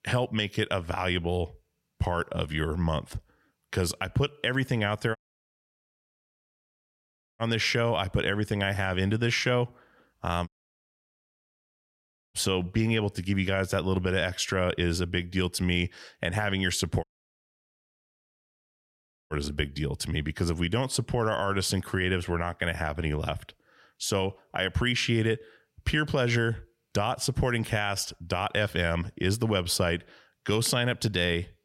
help make it a valuable part of your month because i put everything out there on this show i put everything i have into this show um so being able to give you guys that little bit of extra is a big deal to me and having your support is a big deal to me because if we don't support our artists and creatives, we're not going to have any left. so I appreciate it pure dot supportingcast dot fm is the website. go sign up today